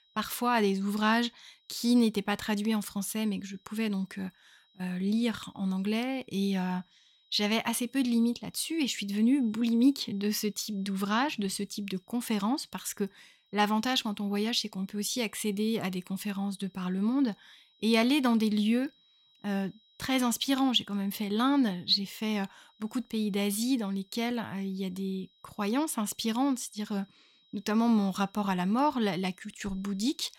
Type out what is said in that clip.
parfois à des ouvrages qui n'étaient pas traduits en français mais que je pouvais donc euh, euh, lire en anglais. Et euh, j'avais assez peu de limites là-dessus et je suis devenue boulimique de ce type d'ouvrages, de ce type de conférences. Parce que l'avantage quand on voyage, c'est qu'on peut aussi accéder à des conférences de par le monde et aller dans des lieux... Euh, très inspirant. J'ai quand même fait l'Inde, j'ai fait euh, beaucoup de pays d'Asie dans lesquels il euh, y a des croyances inspirantes. cest dire euh, notamment mon rapport à la mort, la, la culture bouddhique